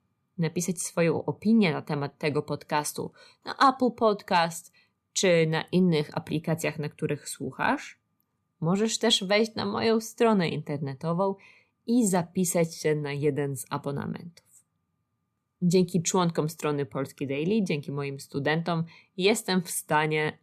napisać swoją opinię na temat tego podcastu na Apple Podcast czy na innych aplikacjach, na których słuchasz. Możesz też wejść na moją stronę internetową. I zapisać się na jeden z abonamentów. Dzięki członkom strony Polski Daily, dzięki moim studentom, jestem w stanie